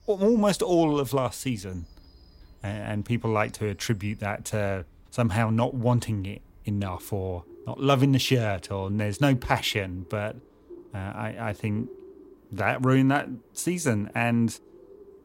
almost all of last season. And, and people like to attribute that to somehow not wanting it enough or not loving the shirt or there's no passion. But uh, I, I think that ruined that season. And